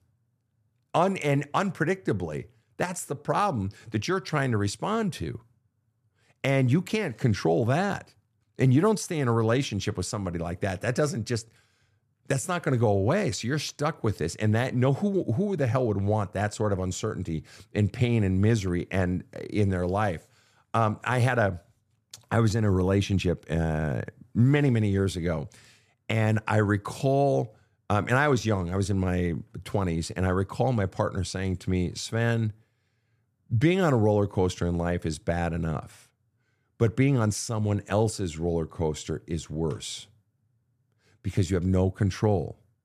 Un, and unpredictably, that's the problem that you're trying to respond to. And you can't control that. And you don't stay in a relationship with somebody like that. That doesn't just. That's not going to go away, so you're stuck with this and that. No, who who the hell would want that sort of uncertainty and pain and misery and in their life? Um, I had a, I was in a relationship uh, many many years ago, and I recall, um, and I was young, I was in my twenties, and I recall my partner saying to me, Sven, being on a roller coaster in life is bad enough, but being on someone else's roller coaster is worse. Because you have no control